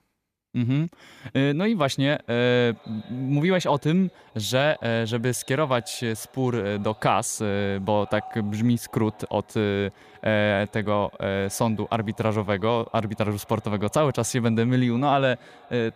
Mm-hmm. No i właśnie e, mówiłeś o tym, że e, żeby skierować spór do kas, e, bo tak brzmi skrót od e, tego e, sądu arbitrażowego, arbitrażu sportowego cały czas się będę mylił. No ale e,